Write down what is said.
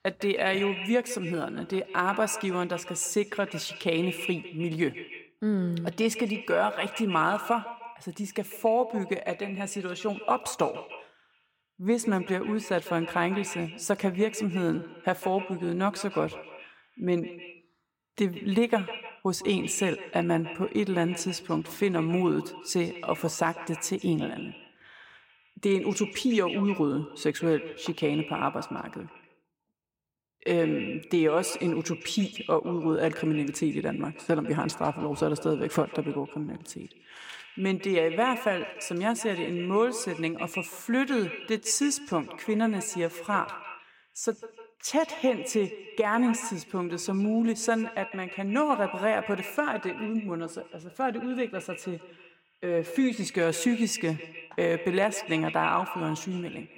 at det er jo virksomhederne, det er arbejdsgiveren, der skal sikre det chikanefri miljø. Mm. Og det skal de gøre rigtig meget for. Altså, de skal forebygge, at den her situation opstår. Hvis man bliver udsat for en krænkelse, så kan virksomheden have forebygget nok så godt. Men det ligger hos en selv, at man på et eller andet tidspunkt finder modet til at få sagt det til en eller anden. Det er en utopi at udrydde seksuel chikane på arbejdsmarkedet det er også en utopi at udrydde al kriminalitet i Danmark. Selvom vi har en straffelov, så er der stadigvæk folk der begår kriminalitet. Men det er i hvert fald, som jeg ser det, en målsætning at få flyttet det tidspunkt kvinderne siger fra, så tæt hen til gerningstidspunktet som muligt, sådan at man kan nå at reparere på det før det udmunder sig, altså før det udvikler sig til øh, fysiske og psykiske øh, belastninger der affører en sygmelding.